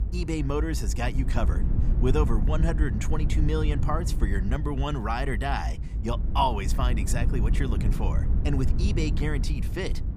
eBay Motors has got you covered. With over 122 million parts for your number one ride or die, you'll always find exactly what you're looking for. And with eBay Guaranteed Fit,